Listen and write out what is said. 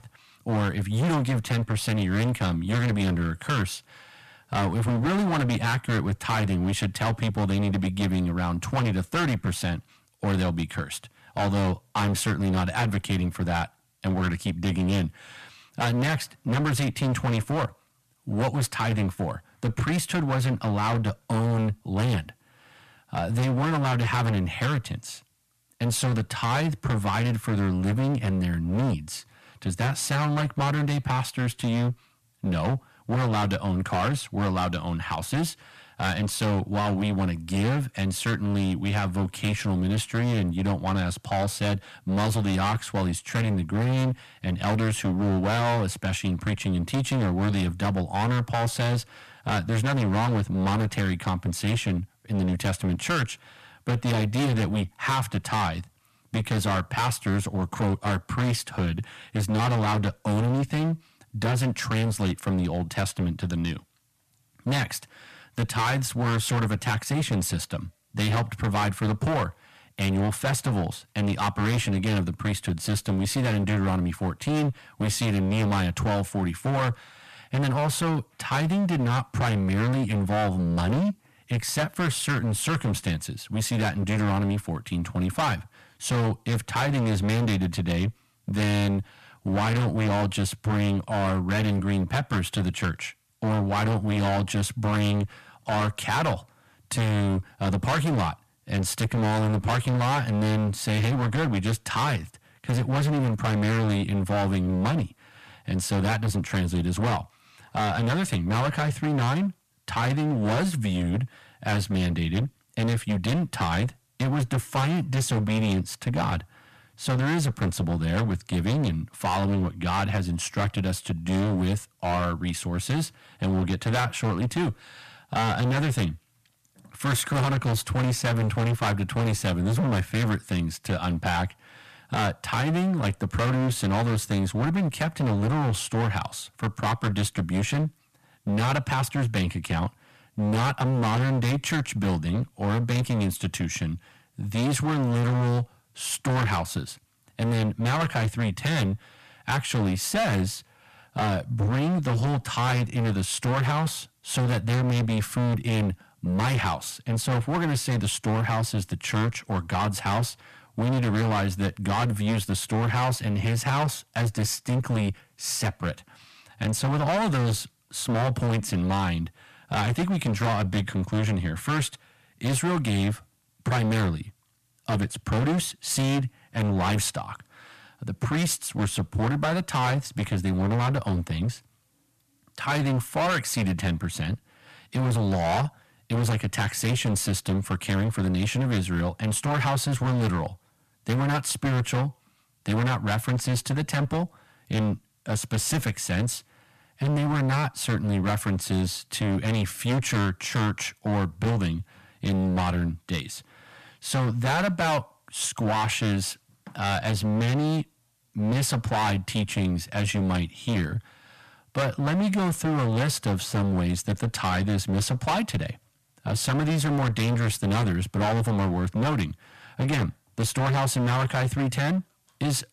or if you don't give 10% of your income you're going to be under a curse uh, if we really want to be accurate with tithing we should tell people they need to be giving around 20 to 30% or they'll be cursed although i'm certainly not advocating for that and we're going to keep digging in uh, next numbers 1824 what was tithing for the priesthood wasn't allowed to own land uh, they weren't allowed to have an inheritance and so the tithe provided for their living and their needs does that sound like modern day pastors to you no we're allowed to own cars we're allowed to own houses Uh, And so, while we want to give, and certainly we have vocational ministry, and you don't want to, as Paul said, muzzle the ox while he's treading the grain, and elders who rule well, especially in preaching and teaching, are worthy of double honor, Paul says. uh, There's nothing wrong with monetary compensation in the New Testament church, but the idea that we have to tithe because our pastors or, quote, our priesthood is not allowed to own anything doesn't translate from the Old Testament to the New. Next. The tithes were sort of a taxation system. They helped provide for the poor, annual festivals, and the operation again of the priesthood system. We see that in Deuteronomy 14. We see it in Nehemiah 12 44. And then also, tithing did not primarily involve money except for certain circumstances. We see that in Deuteronomy 14 25. So if tithing is mandated today, then why don't we all just bring our red and green peppers to the church? Or why don't we all just bring? Our cattle to uh, the parking lot and stick them all in the parking lot and then say, Hey, we're good. We just tithed because it wasn't even primarily involving money. And so that doesn't translate as well. Uh, another thing, Malachi 3 9, tithing was viewed as mandated. And if you didn't tithe, it was defiant disobedience to God. So there is a principle there with giving and following what God has instructed us to do with our resources. And we'll get to that shortly too. Uh, another thing first chronicles 27 25 to 27 this is one of my favorite things to unpack uh, tithing like the produce and all those things would have been kept in a literal storehouse for proper distribution not a pastor's bank account not a modern day church building or a banking institution these were literal storehouses and then malachi 310 actually says uh, bring the whole tithe into the storehouse so that there may be food in my house. And so, if we're going to say the storehouse is the church or God's house, we need to realize that God views the storehouse and his house as distinctly separate. And so, with all of those small points in mind, uh, I think we can draw a big conclusion here. First, Israel gave primarily of its produce, seed, and livestock. The priests were supported by the tithes because they weren't allowed to own things. Tithing far exceeded 10%. It was law. It was like a taxation system for caring for the nation of Israel. And storehouses were literal. They were not spiritual. They were not references to the temple in a specific sense. And they were not certainly references to any future church or building in modern days. So that about squashes uh, as many misapplied teachings as you might hear but let me go through a list of some ways that the tithe is misapplied today uh, some of these are more dangerous than others but all of them are worth noting again the storehouse in malachi 310 is